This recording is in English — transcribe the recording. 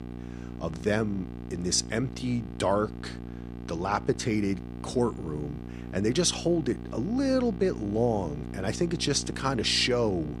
of them in this empty, dark, dilapidated courtroom and they just hold it a little bit long and i think it's just to kind of show